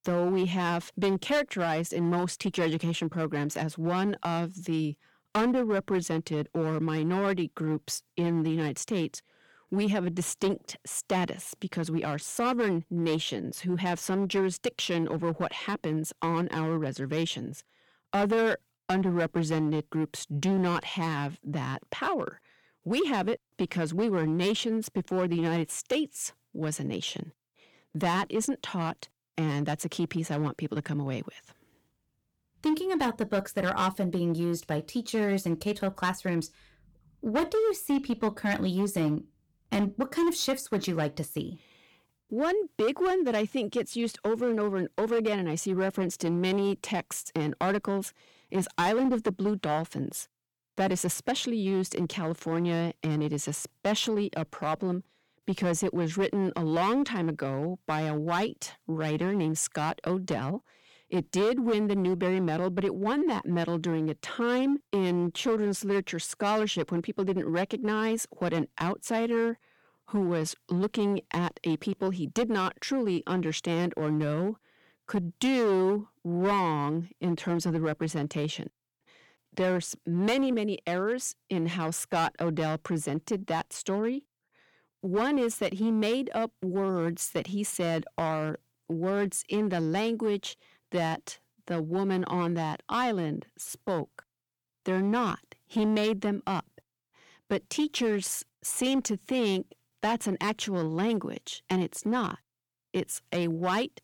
Though we have been characterized in most teacher education programs as one of the underrepresented or minority groups in the United States, we have a distinct status because we are sovereign nations who have some jurisdiction over what happens on our reservations. Other underrepresented groups do not have that power. We have it because we were nations before the United States was a nation. That isn't taught and that's a key piece i want people to come away with thinking about the books that are often being used by teachers in k-12 classrooms what do you see people currently using and what kind of shifts would you like to see one big one that i think gets used over and over and over again and i see referenced in many texts and articles is island of the blue dolphins that is especially used in california and it is especially a problem because it was written a long time ago by a white writer named Scott O'Dell it did win the newbery medal but it won that medal during a time in children's literature scholarship when people didn't recognize what an outsider who was looking at a people he did not truly understand or know could do wrong in terms of the representation there's many many errors in how Scott O'Dell presented that story one is that he made up words that he said are words in the language that the woman on that island spoke. They're not. He made them up. But teachers seem to think that's an actual language, and it's not. It's a white